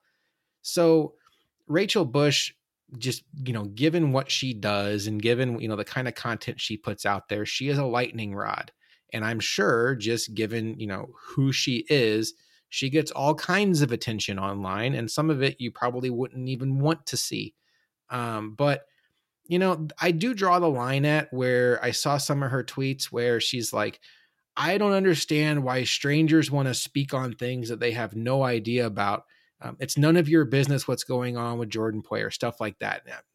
So, Rachel Bush, just, you know, given what she does and given, you know, the kind of content she puts out there, she is a lightning rod. And I'm sure, just given you know who she is, she gets all kinds of attention online, and some of it you probably wouldn't even want to see. Um, but you know, I do draw the line at where I saw some of her tweets where she's like, "I don't understand why strangers want to speak on things that they have no idea about. Um, it's none of your business what's going on with Jordan Player, stuff like that." And